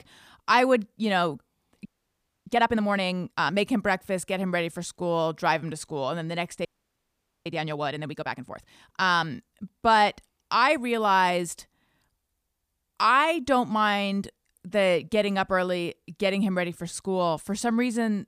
I would, you know, get up in the morning, um uh, make him breakfast, get him ready for school, drive him to school and then the next day Daniel would and then we'd go back and forth. Um but I realized I don't mind the getting up early getting him ready for school for some reason